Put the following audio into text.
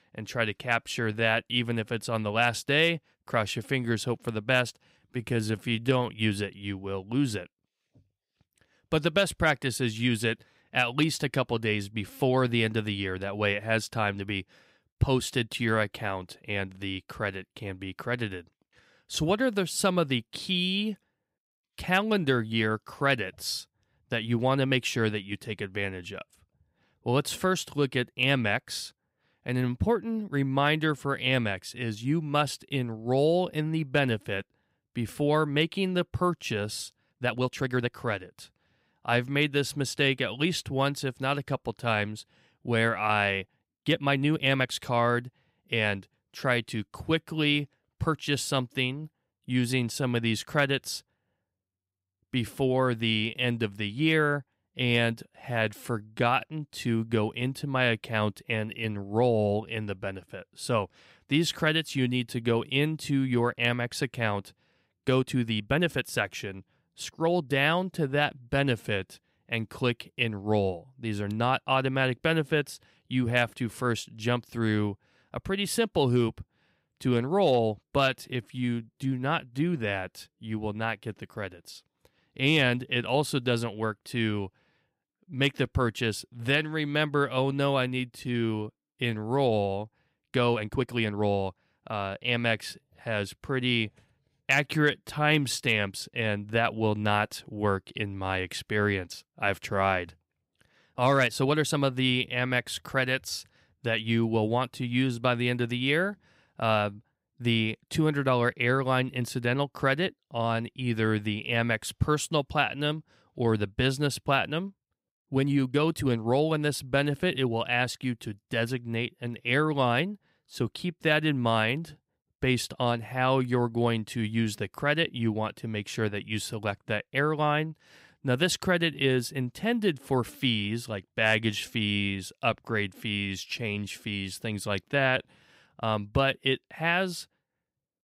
and try to capture that even if it's on the last day cross your fingers hope for the best because if you don't use it you will lose it but the best practice is use it at least a couple of days before the end of the year. That way, it has time to be posted to your account and the credit can be credited. So, what are the, some of the key calendar year credits that you want to make sure that you take advantage of? Well, let's first look at Amex. And an important reminder for Amex is you must enroll in the benefit before making the purchase that will trigger the credit. I've made this mistake at least once if not a couple times where I get my new Amex card and try to quickly purchase something using some of these credits before the end of the year and had forgotten to go into my account and enroll in the benefit. So, these credits you need to go into your Amex account, go to the benefit section, Scroll down to that benefit and click enroll. These are not automatic benefits. You have to first jump through a pretty simple hoop to enroll. But if you do not do that, you will not get the credits. And it also doesn't work to make the purchase, then remember, oh no, I need to enroll. Go and quickly enroll. Uh, Amex has pretty. Accurate timestamps, and that will not work in my experience. I've tried. All right, so what are some of the Amex credits that you will want to use by the end of the year? Uh, the $200 airline incidental credit on either the Amex personal platinum or the business platinum. When you go to enroll in this benefit, it will ask you to designate an airline. So keep that in mind. Based on how you're going to use the credit, you want to make sure that you select that airline. Now, this credit is intended for fees like baggage fees, upgrade fees, change fees, things like that. Um, but it has